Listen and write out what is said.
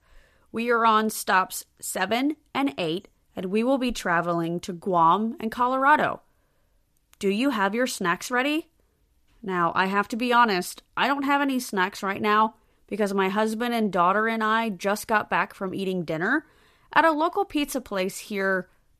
We are on stops seven and eight, and we will be traveling to Guam and Colorado. Do you have your snacks ready? Now, I have to be honest, I don't have any snacks right now because my husband and daughter and I just got back from eating dinner at a local pizza place here